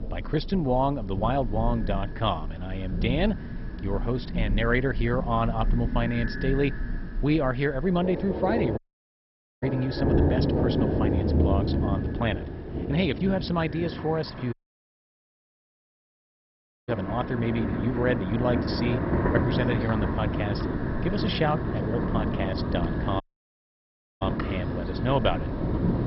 by Kristen Wong of thewildwong.com. And I am Dan, your host and narrator here on Optimal Finance Daily. We are here every Monday through Friday reading you some of the best personal finance blogs on the planet. And hey, if you have some ideas for us, if you have an author maybe that you've read that you'd like to see represented here on the podcast, give us a shout at oldpodcast.com and let us know about it.